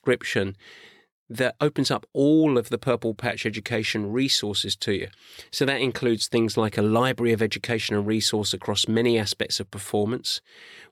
that opens up all of the purple patch education resources to you so that includes things like a library of education and resource across many aspects of performance